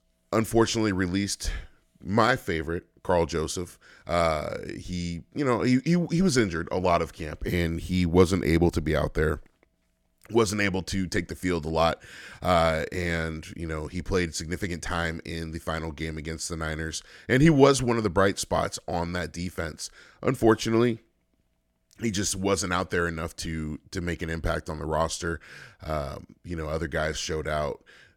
Unfortunately, released my favorite, Carl Joseph. Uh, he, you know, he, he, he was injured a lot of camp and he wasn't able to be out there, wasn't able to take the field a lot. Uh, and, you know, he played significant time in the final game against the Niners and he was one of the bright spots on that defense. Unfortunately, he just wasn't out there enough to to make an impact on the roster. Uh, you know, other guys showed out